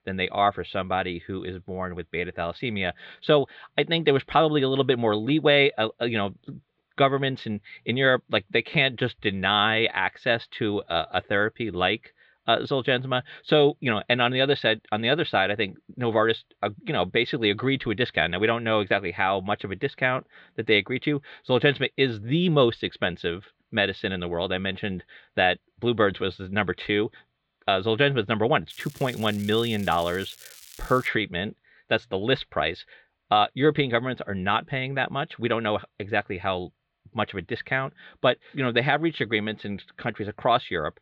than they are for somebody who is born with beta thalassemia. So I think there was probably a little bit more leeway, uh, you know, Governments in, in Europe, like they can't just deny access to a, a therapy like uh, Zolgensma. So, you know, and on the other side, on the other side, I think Novartis, uh, you know, basically agreed to a discount. Now we don't know exactly how much of a discount that they agreed to. Zolgensma is the most expensive medicine in the world. I mentioned that Bluebirds was number two. Uh, Zolgensma is number one. It's two point one million dollars per treatment. That's the list price. Uh, European governments are not paying that much. We don't know exactly how. Much of a discount, but you know, they have reached agreements in countries across Europe,